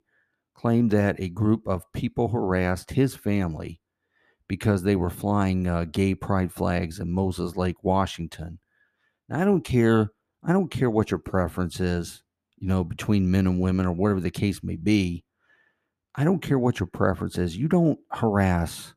Claimed that a group of people harassed his family because they were flying uh, gay pride flags in Moses Lake, Washington. And I don't care. I don't care what your preference is, you know, between men and women or whatever the case may be. I don't care what your preference is. You don't harass.